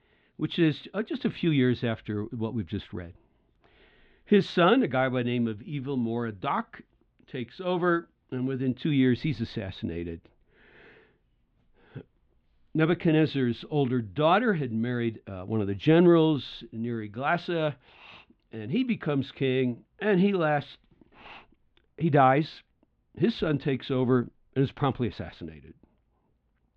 Which is just a few years after what we've just read. His son, a guy by the name of Evil moradok takes over, and within two years he's assassinated. Nebuchadnezzar's older daughter had married uh, one of the generals, Neri and he becomes king, and he lasts. He dies. His son takes over and is promptly assassinated.